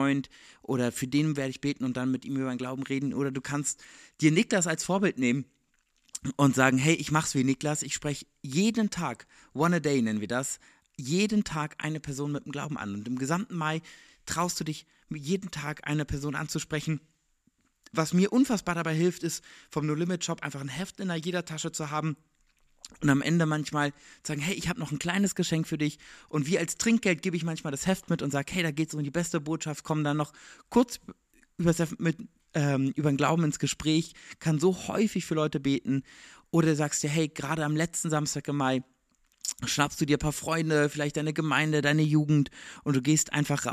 Oder für den werde ich beten und dann mit ihm über den Glauben reden. Oder du kannst dir Niklas als Vorbild nehmen. Und sagen, hey, ich mach's wie Niklas. Ich spreche jeden Tag, one-a-day nennen wir das, jeden Tag eine Person mit dem Glauben an. Und im gesamten Mai traust du dich, jeden Tag eine Person anzusprechen. Was mir unfassbar dabei hilft, ist, vom No-Limit-Shop einfach ein Heft in jeder Tasche zu haben. Und am Ende manchmal zu sagen, hey, ich habe noch ein kleines Geschenk für dich. Und wie als Trinkgeld gebe ich manchmal das Heft mit und sag hey, da geht es um die beste Botschaft, komm dann noch kurz Heft mit über den Glauben ins Gespräch, kann so häufig für Leute beten oder du sagst dir, hey, gerade am letzten Samstag im Mai schnappst du dir ein paar Freunde, vielleicht deine Gemeinde, deine Jugend und du gehst einfach